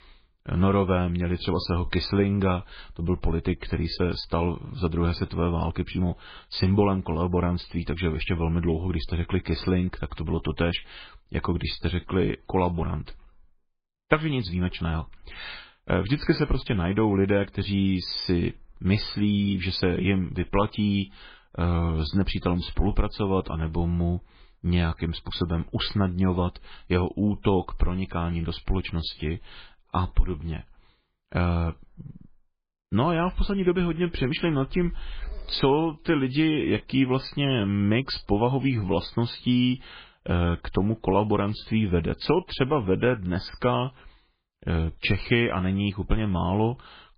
Norové měli třeba svého Kislinga, to byl politik, který se stal za druhé světové války přímo symbolem kolaborantství. Takže ještě velmi dlouho, když jste řekli Kisling, tak to bylo totéž, jako když jste řekli kolaborant. Takže nic výjimečného. Vždycky se prostě najdou lidé, kteří si myslí, že se jim vyplatí s nepřítelem spolupracovat anebo mu nějakým způsobem usnadňovat jeho útok, pronikání do společnosti. A podobně. No, a já v poslední době hodně přemýšlím nad tím, co ty lidi, jaký vlastně mix povahových vlastností k tomu kolaborantství vede. Co třeba vede dneska Čechy, a není jich úplně málo,